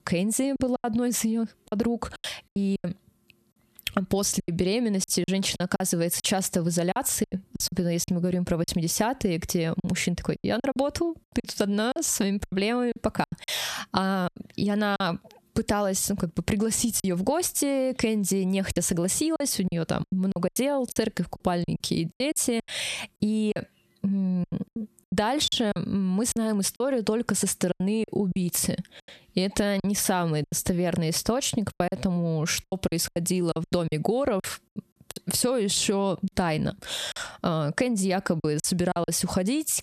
Кэнди была одной из ее подруг. и... После беременности женщина оказывается часто в изоляции, особенно если мы говорим про 80-е, где мужчина такой, Я на работу, ты тут одна со своими проблемами пока. И она пыталась ну, как бы пригласить ее в гости, Кэнди нехотя согласилась, у нее там много дел, церковь, купальники и дети. И дальше мы знаем историю только со стороны убийцы. И это не самый достоверный источник, поэтому что происходило в доме Горов, все еще тайно. Кэнди якобы собиралась